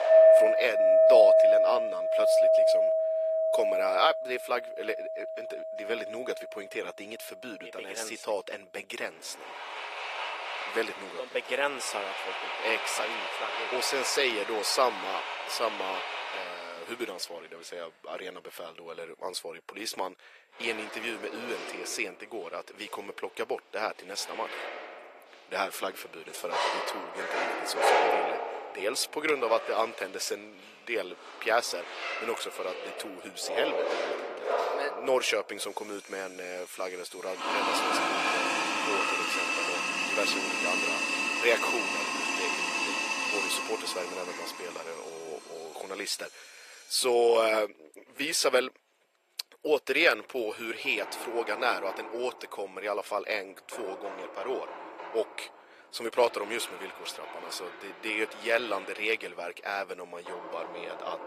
från en dag till en annan plötsligt liksom kommer att, ah, det är flagg, eller, inte, det är väldigt noga att vi poängterar att det är inget förbud det är utan det är citat, en begränsning. Väldigt noga. De poängterar. begränsar att folk inte kan Exakt. ta in flaggor. Och sen säger då samma, samma eh, huvudansvarig, det vill säga arenabefäl då eller ansvarig polisman i en intervju med UNT sent igår att vi kommer plocka bort det här till nästa match det här flaggförbudet för att det tog inte riktigt så som vi ville Dels på grund av att det antändes en del pjäser Men också för att det tog hus i helvetet helt enkelt men... Norrköping som kom ut med en flagga där “Rädda Svensk Fotboll” på till exempel och diverse olika andra reaktioner ute i både i supportersverige men även bland spelare och, och journalister Så eh, visar väl återigen på hur het frågan är och att den återkommer i alla fall en, två gånger per år och som vi pratar om just med villkorstrappan, alltså det, det är ju ett gällande regelverk även om man jobbar med